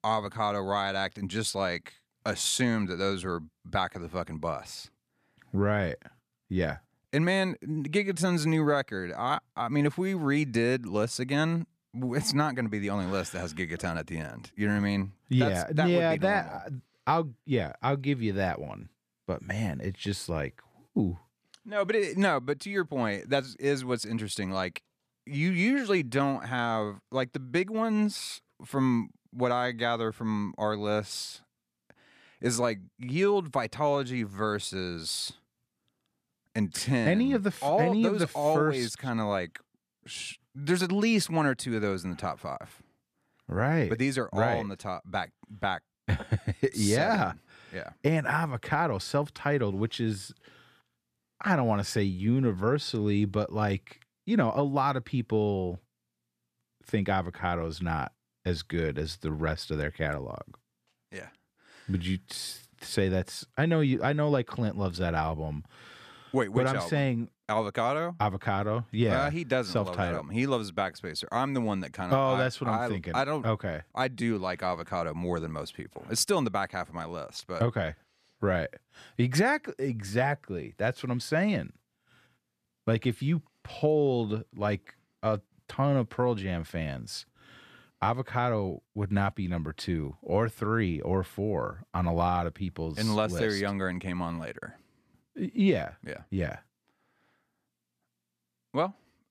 Avocado Riot Act and just, like, assumed that those were back of the fucking bus. Right. Yeah. And, man, Gigaton's a new record. I, I mean, if we redid lists again, it's not going to be the only list that has Gigaton at the end. You know what I mean? Yeah. That yeah, would be that, I'll, yeah. I'll give you that one. But man, it's just like, ooh. no. But it, no. But to your point, that is what's interesting. Like, you usually don't have like the big ones. From what I gather from our list, is like yield vitology versus Intent. Any of the f- all any those of the always first... kind of like sh- there's at least one or two of those in the top five, right? But these are all right. in the top back back. yeah. Seven. Yeah. and avocado self titled, which is I don't want to say universally, but like you know, a lot of people think avocado is not as good as the rest of their catalog. Yeah, would you t- say that's I know you I know like Clint loves that album. Wait, which but I'm album? saying avocado avocado yeah uh, he doesn't avocado he loves backspacer i'm the one that kind of oh likes, that's what i'm I, thinking i don't okay i do like avocado more than most people it's still in the back half of my list but okay right exactly exactly that's what i'm saying like if you pulled like a ton of pearl jam fans avocado would not be number two or three or four on a lot of people's unless list. they were younger and came on later yeah yeah yeah well,